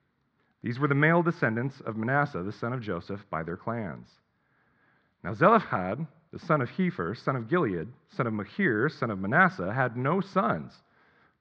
These were the male descendants of Manasseh, the son of Joseph, by their clans. Now, Zelephad, the son of Hefer, son of Gilead, son of Mahir, son of Manasseh, had no sons,